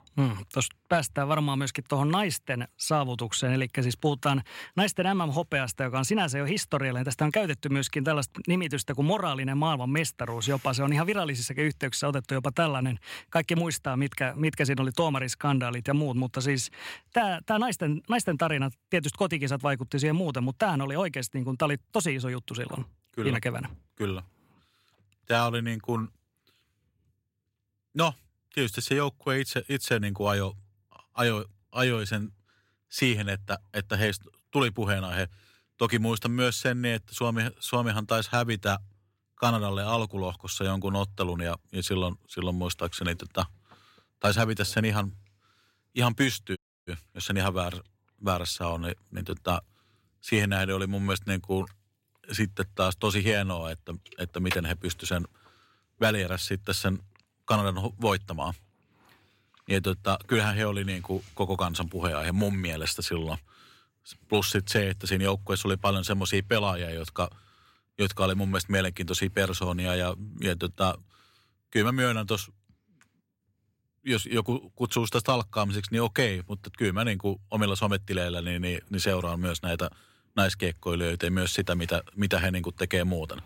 Tuossa päästään varmaan myöskin tuohon naisten saavutukseen, eli siis puhutaan naisten MM-hopeasta, joka on sinänsä jo historiallinen. Tästä on käytetty myöskin tällaista nimitystä kuin moraalinen maailman mestaruus, jopa se on ihan virallisissakin yhteyksissä otettu jopa tällainen. Kaikki muistaa, mitkä, mitkä siinä oli tuomariskandaalit ja muut, mutta siis tämä naisten, naisten tarina, tietysti kotikisat vaikutti siihen muuten, mutta tämähän oli oikeasti niin kuin tämä tosi iso juttu silloin. Kyllä, keväänä. kyllä tämä oli niin kuin, no tietysti se joukkue itse, itse niin kuin ajo, ajo, ajoi sen siihen, että, että heistä tuli puheenaihe. Toki muistan myös sen niin, että Suomi, Suomihan taisi hävitä Kanadalle alkulohkossa jonkun ottelun ja, ja silloin, silloin muistaakseni että taisi hävitä sen ihan, ihan pystyyn, pystyy, jos sen ihan väär, väärässä on, niin, niin että siihen nähden oli mun mielestä niin kuin, sitten taas tosi hienoa, että, että miten he pystyivät sen välierässä sitten sen Kanadan voittamaan. Ja tota, kyllähän he oli niin kuin koko kansan puheenaihe mun mielestä silloin. Plus sit se, että siinä joukkueessa oli paljon semmoisia pelaajia, jotka, jotka oli mun mielestä mielenkiintoisia persoonia. Ja, ja tota, kyllä mä myönnän tos, jos joku kutsuu sitä stalkkaamiseksi, niin okei. Mutta kyllä mä niin omilla somettileilläni niin, niin, niin seuraan myös näitä naiskiekkoilijoita ja myös sitä, mitä, mitä he niin tekevät muuten.